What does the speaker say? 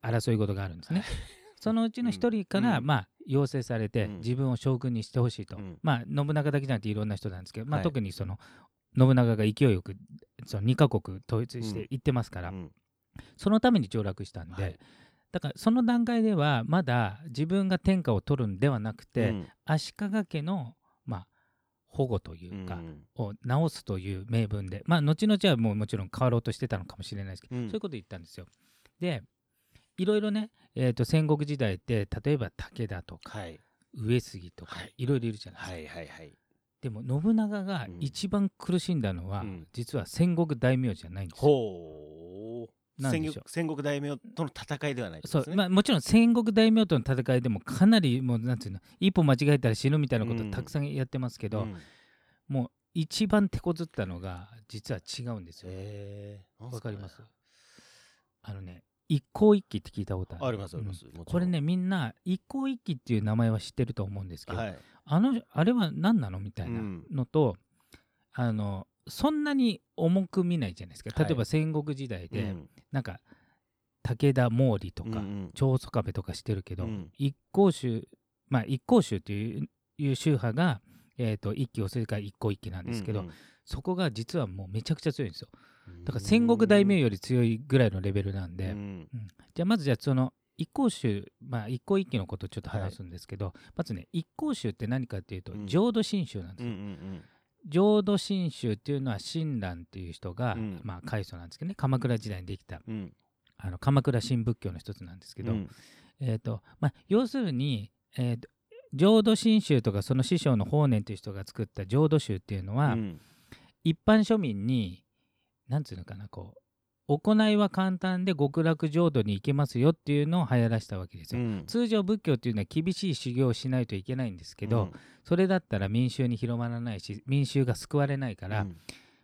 争い事があるんですね、うん、そのうちの一人からまあ要請されて自分を将軍にしてほしいと、うん、まあ信長だけじゃなくていろんな人なんですけど、うん、まあ特にその信長が勢いよくその2か国統一していってますから、うん、そのために上洛したんで、はい、だからその段階ではまだ自分が天下を取るんではなくて、うん、足利家の、まあ、保護というか、うん、を直すという名分でまあ後々はも,うもちろん変わろうとしてたのかもしれないですけど、うん、そういうこと言ったんですよでいろいろね、えー、と戦国時代って例えば武田とか、はい、上杉とか、はい、いろいろいるじゃないですか。はいはいはいでも信長が一番苦しんだのは、うん、実は戦国大名じゃない。んですよ、うん、んで戦,国戦国大名との戦いではない、ね。そう、まあ、もちろん戦国大名との戦いでも、かなりもうなんつうの、一歩間違えたら死ぬみたいなことをたくさんやってますけど。うんうん、もう一番手こずったのが、実は違うんですよ。わかります。すね、あのね、一向一揆って聞いたことあ,るあります,あります、うん。これね、みんな、一向一揆っていう名前は知ってると思うんですけど。はいあ,のあれは何なのみたいなのと、うん、あのそんなに重く見ないじゃないですか、はい、例えば戦国時代で、うん、なんか武田毛利とか、うんうん、長宗壁とかしてるけど、うん、一向宗まあ一向宗っていう,いう宗派が、えー、と一期それから一光一期なんですけど、うんうん、そこが実はもうめちゃくちゃ強いんですよ。だから戦国大名より強いぐらいのレベルなんで、うんうんうん、じゃあまずじゃあその一向、まあ、一一揆のことをちょっと話すんですけど、はい、まずね一向宗って何かというと浄土真宗なんですよ。と、うんうんうん、いうのは親鸞という人が開祖、うんまあ、なんですけどね鎌倉時代にできた、うん、あの鎌倉新仏教の一つなんですけど、うんえーとまあ、要するに、えー、浄土真宗とかその師匠の法然という人が作った浄土宗っていうのは、うん、一般庶民に何てつうのかなこう行いは簡単で極楽浄土に行けますよっていうのを流行らしたわけですよ、うん、通常仏教っていうのは厳しい修行をしないといけないんですけど、うん、それだったら民衆に広まらないし民衆が救われないから